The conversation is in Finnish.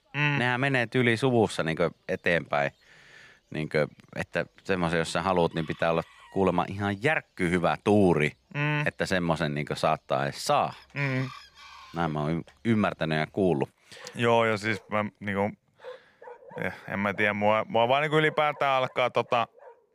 Mm. Nehän menee yli suvussa niin kuin eteenpäin. Niinku, että semmoisen, jos sä haluat, niin pitää olla kuulemma ihan järkkyhyvä tuuri, mm. että semmoisen niin saattaa edes saa. Mm. Näin mä oon ymmärtänyt ja kuullut. Joo, ja siis mä niinku, en mä tiedä, mua, vaan niinku ylipäätään alkaa, tota,